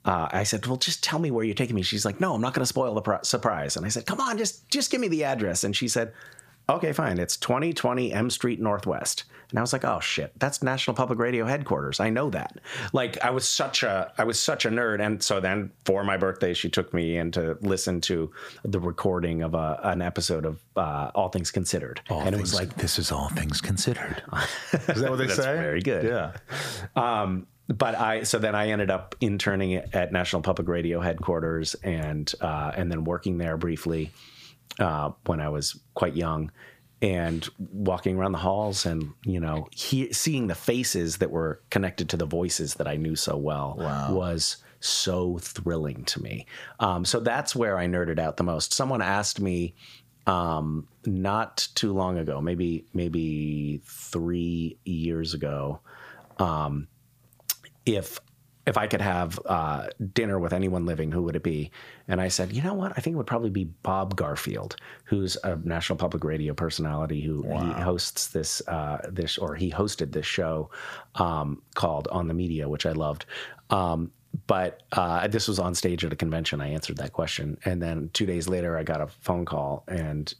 uh, I said, "Well, just tell me where you're taking me." She's like, "No, I'm not going to spoil the pro- surprise." And I said, "Come on, just just give me the address." And she said, "Okay, fine. It's twenty twenty M Street Northwest." And I was like, "Oh shit, that's National Public Radio headquarters. I know that." Like, I was such a I was such a nerd. And so then, for my birthday, she took me in to listen to the recording of a, an episode of uh, All Things Considered, all and things, it was like, "This is All Things Considered." is that what they that's say? Very good. Yeah. Um, but i so then i ended up interning at national public radio headquarters and uh and then working there briefly uh when i was quite young and walking around the halls and you know he, seeing the faces that were connected to the voices that i knew so well wow. was so thrilling to me um so that's where i nerded out the most someone asked me um not too long ago maybe maybe 3 years ago um if if I could have uh, dinner with anyone living, who would it be? And I said, you know what? I think it would probably be Bob Garfield, who's a National Public Radio personality who wow. he hosts this uh, this or he hosted this show um, called On the Media, which I loved. Um, but uh, this was on stage at a convention. I answered that question, and then two days later, I got a phone call, and